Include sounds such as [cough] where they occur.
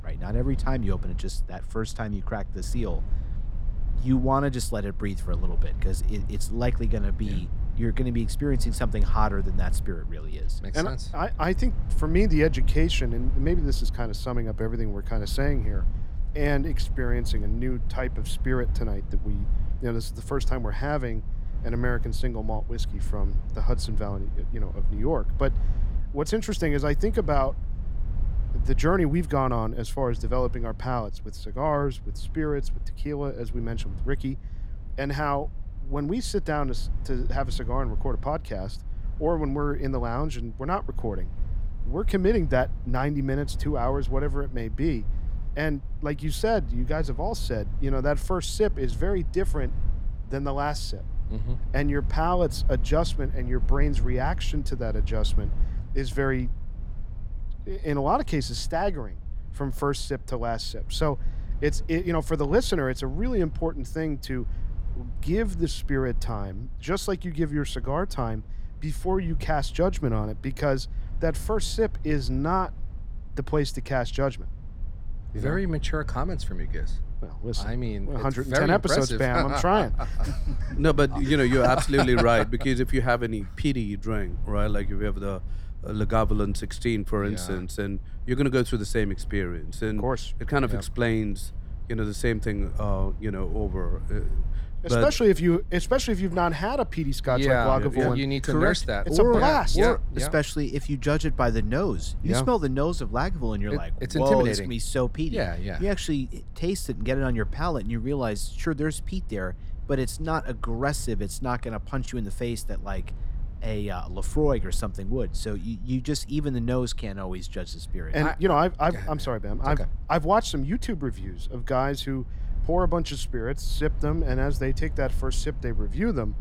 right? Not every time you open it, just that first time you crack the seal. You want to just let it breathe for a little bit because it, it's likely going to be, yeah. you're going to be experiencing something hotter than that spirit really is. Makes and sense. I, I think for me, the education, and maybe this is kind of summing up everything we're kind of saying here, and experiencing a new type of spirit tonight that we, you know, this is the first time we're having an American single malt whiskey from the Hudson Valley, you know, of New York. But what's interesting is I think about, the journey we've gone on, as far as developing our palates with cigars, with spirits, with tequila, as we mentioned with Ricky, and how when we sit down to, to have a cigar and record a podcast, or when we're in the lounge and we're not recording, we're committing that ninety minutes, two hours, whatever it may be, and like you said, you guys have all said, you know, that first sip is very different than the last sip, mm-hmm. and your palate's adjustment and your brain's reaction to that adjustment is very. In a lot of cases, staggering from first sip to last sip. So, it's it, you know, for the listener, it's a really important thing to give the spirit time, just like you give your cigar time before you cast judgment on it, because that first sip is not the place to cast judgment. Very know? mature comments from you guys. Well, listen, I mean, 110 it's very episodes, impressive. bam, I'm trying. [laughs] no, but you know, you're absolutely right because if you have any pity you drink, right, like if you have the Lagavulin sixteen, for instance, yeah. and you're going to go through the same experience. And of course, it kind of yep. explains, you know, the same thing, uh, you know, over. Uh, especially but, if you, especially if you've not had a Scotch yeah, like Lagavulin, yeah, yeah. you need to Correct. nurse that. It's or, a blast, yeah, yeah, yeah. especially if you judge it by the nose. You yeah. smell the nose of Lagavulin, you're it, like, it's "Whoa, it's going to be so Petey. Yeah, yeah. You actually taste it and get it on your palate, and you realize, sure, there's Pete there, but it's not aggressive. It's not going to punch you in the face. That like. A uh, Lefroig or something would. So, you, you just, even the nose can't always judge the spirit. And, I, you know, I've, I've, ahead, I'm i sorry, Bam. I've, okay. I've watched some YouTube reviews of guys who pour a bunch of spirits, sip them, and as they take that first sip, they review them.